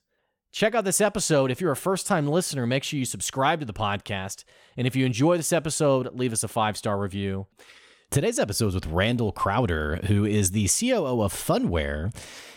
Check out this episode. If you're a first time listener, make sure you subscribe to the podcast. And if you enjoy this episode, leave us a five star review. Today's episode is with Randall Crowder, who is the COO of Funware.